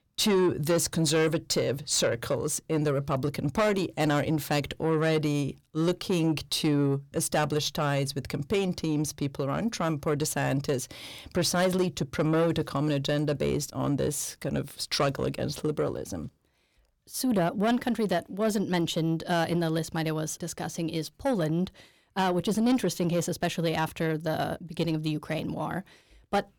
to this conservative circles in the Republican Party and are, in fact, already looking to establish ties with campaign teams, people around Trump or DeSantis, precisely to promote a common agenda based on this kind of struggle against liberalism. Suda, one country that wasn't mentioned uh, in the list might I was discussing is Poland, uh, which is an interesting case, especially after the beginning of the Ukraine war. But